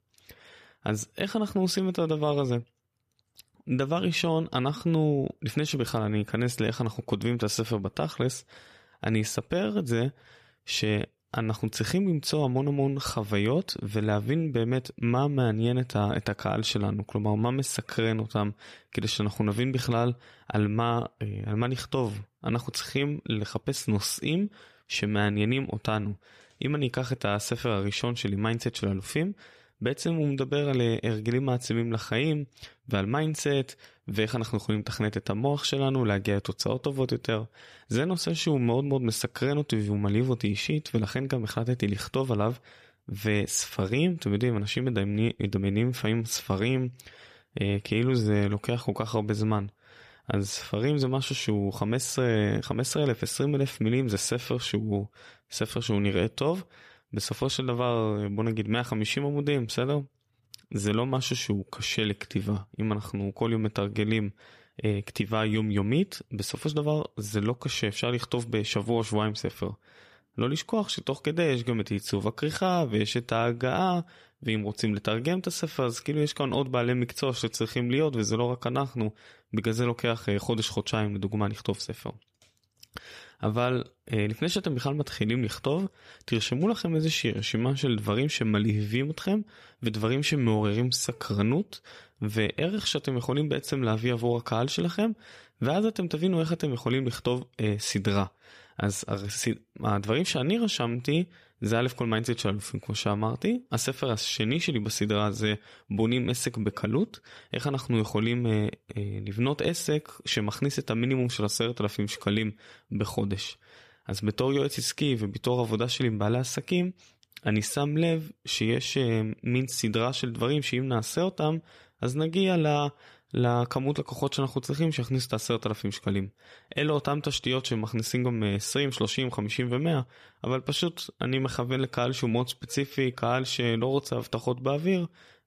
אז איך אנחנו עושים את הדבר הזה? דבר ראשון אנחנו לפני שבכלל אני אכנס לאיך אנחנו כותבים את הספר בתכלס אני אספר את זה ש... אנחנו צריכים למצוא המון המון חוויות ולהבין באמת מה מעניין את הקהל שלנו, כלומר מה מסקרן אותם כדי שאנחנו נבין בכלל על מה, על מה נכתוב. אנחנו צריכים לחפש נושאים שמעניינים אותנו. אם אני אקח את הספר הראשון שלי מיינדסט של אלופים. בעצם הוא מדבר על הרגלים מעצימים לחיים ועל מיינדסט ואיך אנחנו יכולים לתכנת את המוח שלנו להגיע לתוצאות טובות יותר. זה נושא שהוא מאוד מאוד מסקרן אותי והוא מלהיב אותי אישית ולכן גם החלטתי לכתוב עליו. וספרים, אתם יודעים, אנשים מדמי, מדמיינים לפעמים ספרים כאילו זה לוקח כל כך הרבה זמן. אז ספרים זה משהו שהוא 15, 15,000-20,000 מילים, זה ספר שהוא, ספר שהוא נראה טוב. בסופו של דבר בוא נגיד 150 עמודים בסדר זה לא משהו שהוא קשה לכתיבה אם אנחנו כל יום מתרגלים אה, כתיבה יומיומית בסופו של דבר זה לא קשה אפשר לכתוב בשבוע או שבועיים ספר לא לשכוח שתוך כדי יש גם את עיצוב הכריכה ויש את ההגעה ואם רוצים לתרגם את הספר אז כאילו יש כאן עוד בעלי מקצוע שצריכים להיות וזה לא רק אנחנו בגלל זה לוקח אה, חודש חודשיים לדוגמה לכתוב ספר. אבל äh, לפני שאתם בכלל מתחילים לכתוב, תרשמו לכם איזושהי רשימה של דברים שמלהיבים אתכם ודברים שמעוררים סקרנות וערך שאתם יכולים בעצם להביא עבור הקהל שלכם ואז אתם תבינו איך אתם יכולים לכתוב אה, סדרה. אז הרס... הדברים שאני רשמתי זה א' כל מיינדסט של אלופים כמו שאמרתי, הספר השני שלי בסדרה זה בונים עסק בקלות, איך אנחנו יכולים אה, אה, לבנות עסק שמכניס את המינימום של עשרת אלפים שקלים בחודש. אז בתור יועץ עסקי ובתור עבודה שלי עם בעלי עסקים, אני שם לב שיש מין סדרה של דברים שאם נעשה אותם, אז נגיע לכמות לקוחות שאנחנו צריכים שיכניס את עשרת אלפים שקלים. אלה אותם תשתיות שמכניסים גם 20, 30, 50 ו-100, אבל פשוט אני מכוון לקהל שהוא מאוד ספציפי, קהל שלא רוצה הבטחות באוויר,